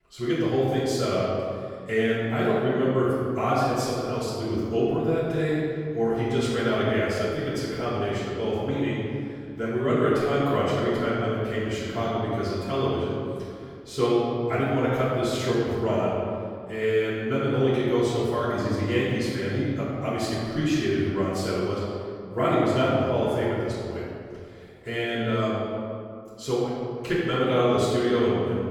So we get the whole thing set up, and I don't remember if it, Oz had something else to do with Oprah that day or he just ran out of gas. And I'm thinking it's a combination of both, meaning. That we were under a time crunch every time Mehmet came to Chicago because of television. So I didn't want to cut this short with Ron. And Mehmet only can go so far because he's a Yankees fan. He obviously appreciated who Ron Santa was. Ronnie was not in the Hall of Fame at this point. And um, so I kicked Mehmet out of the studio, and, and